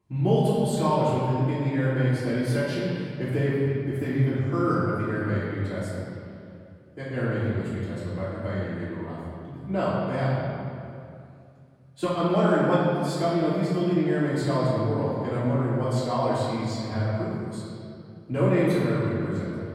multiple scholars within in the Aramaic Studies section if they've if they've even heard of the Aramaic New Testament. Aramaic English New Testament by by Andrew Gabriel Roth. No, they haven't. So I'm wondering what you know, these are the leading Aramaic scholars in the world and I'm wondering what scholars he's had approve this. No names have ever been presented